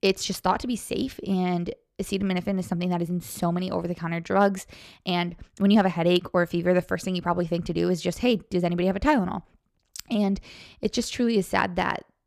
it's just thought to be safe and acetaminophen is something that is in so many over-the-counter drugs and when you have a headache or a fever the first thing you probably think to do is just hey does anybody have a tylenol and it just truly is sad that